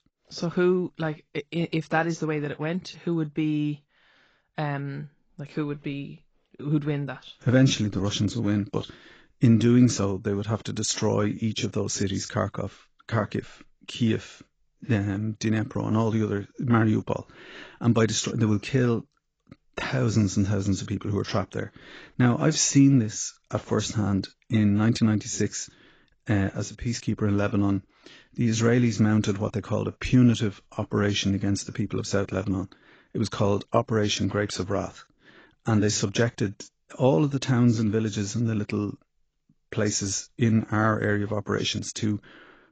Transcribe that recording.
So who like if that is the way that it went, who would be um, like who would be who'd win that? Eventually, the Russians would win, but in doing so, they would have to destroy each of those cities, Kharkov. Kharkiv, Kiev, um, Dnipro, and all the other, Mariupol. And by destroying, they will kill thousands and thousands of people who are trapped there. Now, I've seen this at first hand in 1996 uh, as a peacekeeper in Lebanon. The Israelis mounted what they called a punitive operation against the people of South Lebanon. It was called Operation Grapes of Wrath. And they subjected all of the towns and villages and the little places in our area of operations to.